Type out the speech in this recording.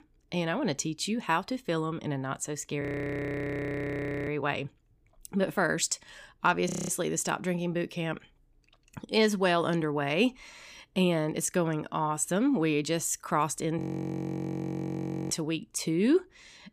and i want to teach you how to fill them in a not so scary way but first obviously the stop drinking boot camp is well underway and it's going awesome. We just crossed into week two.